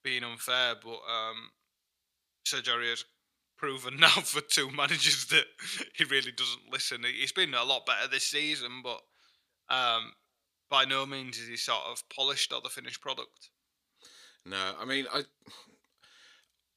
being unfair. But um, Sergio has proven now for two managers that he really doesn't listen. He's been a lot better this season, but um, by no means is he sort of polished or the finished product. No, I mean I.